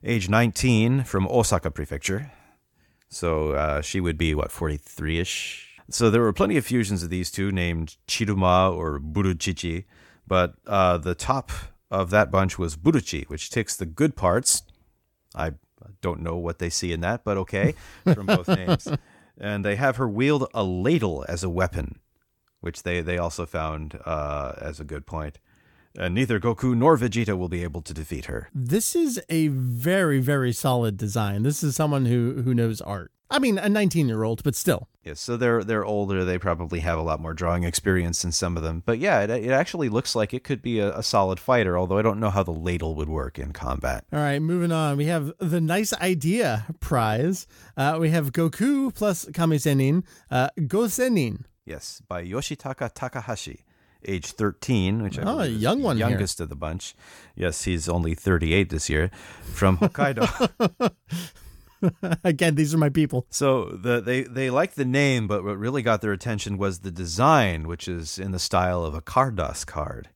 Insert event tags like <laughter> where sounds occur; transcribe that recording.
Age 19 from Osaka Prefecture. So, uh, she would be, what, 43 ish? So, there were plenty of fusions of these two named Chiruma or Buruchichi. But uh, the top of that bunch was Buluchi, which takes the good parts. I. Don't know what they see in that, but okay from both <laughs> names. And they have her wield a ladle as a weapon, which they, they also found uh, as a good point. And neither Goku nor Vegeta will be able to defeat her. This is a very, very solid design. This is someone who who knows art. I mean, a 19-year-old, but still. Yes, yeah, so they're they're older. They probably have a lot more drawing experience than some of them. But yeah, it, it actually looks like it could be a, a solid fighter. Although I don't know how the ladle would work in combat. All right, moving on. We have the nice idea prize. Uh, we have Goku plus Kamisenin, uh, Gosenin. Yes, by Yoshitaka Takahashi, age 13, which I oh, a young one, the here. youngest of the bunch. Yes, he's only 38 this year, from Hokkaido. <laughs> <laughs> Again, these are my people, so the they they like the name, but what really got their attention was the design, which is in the style of a Cardas card